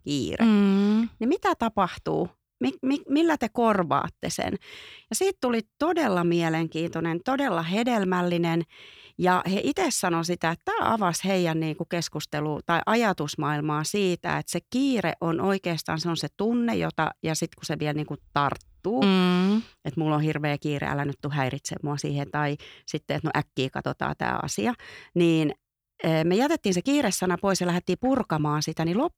kiire? Mm-hmm. Niin mitä tapahtuu? Mik, millä te korvaatte sen? Ja siitä tuli todella mielenkiintoinen, todella hedelmällinen. Ja he itse sanoivat sitä, että tämä avasi heidän niin keskustelua tai ajatusmaailmaa siitä, että se kiire on oikeastaan se, on se tunne, jota ja sitten kun se vielä niin kuin tarttuu, mm. että mulla on hirveä kiire, älä nyt häiritse mua siihen, tai sitten, että no äkkiä katsotaan tämä asia. Niin me jätettiin se kiiresana pois ja lähdettiin purkamaan sitä, niin